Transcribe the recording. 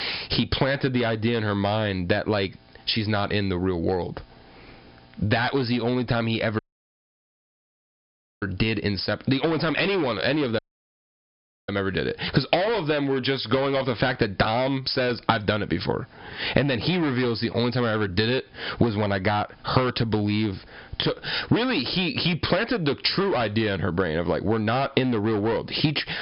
he planted the idea in her mind that like she's not in the real world that was the only time he ever did inception separ- the only time anyone any of them ever did it cuz all of them were just going off the fact that dom says I've done it before and then he reveals the only time I ever did it Was when I got her to believe to really he he planted the true idea in her brain of like, we're not in the real world. He